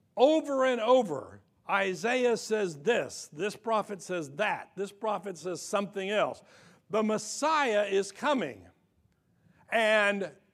over and over. Isaiah says this, this prophet says that, this prophet says something else. The Messiah is coming. And